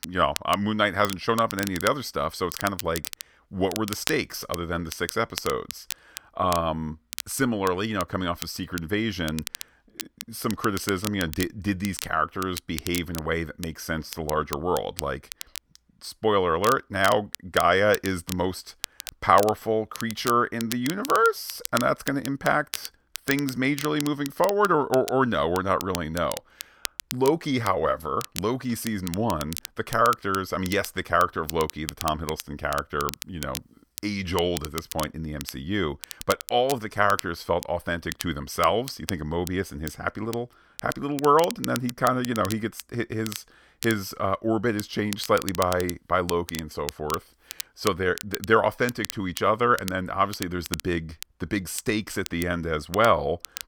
you know moon night hasn't shown up in any of the other stuff so it's kind of like what were the stakes other than the six episodes um Similarly, you know, coming off of Secret Invasion, some criticism. You know, d- did these characters behave in a way that makes sense to the larger world? Like, spoiler alert. Now, Gaia is the most powerful creature in the universe, and that's going to impact things majorly moving forward. Or, or, or no, we not really no. Loki, however, Loki season one, the characters. I mean, yes, the character of Loki, the Tom Hiddleston character. You know age old at this point in the MCU but all of the characters felt authentic to themselves you think of mobius and his happy little happy little world and then he kind of you know he gets his his uh orbit is changed slightly by by loki and so forth so they're they're authentic to each other and then obviously there's the big the big stakes at the end as well